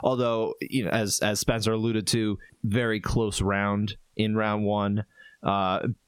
Although, you know, as as Spencer alluded to. Very close round in round one. Uh,